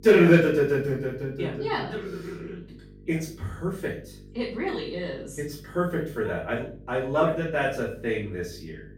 yeah. yeah. yeah. Yeah. It's perfect it really is it's perfect for that i I love okay. that that's yeah. a thing this year